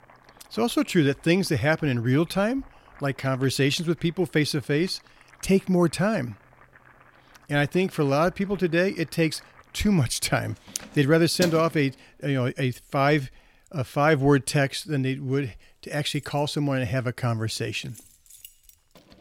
It's also true that things that happen in real time, like conversations with people face to face, take more time. And I think for a lot of people today, it takes. Too much time, they'd rather send off a, a you know a five a five word text than they would to actually call someone and have a conversation.